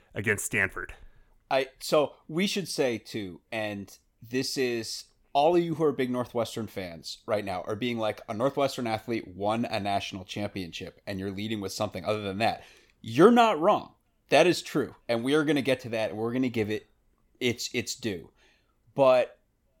against Stanford. I so we should say too, and this is all of you who are big northwestern fans right now are being like a northwestern athlete won a national championship and you're leading with something other than that you're not wrong that is true and we are going to get to that and we're going to give it its, it's due but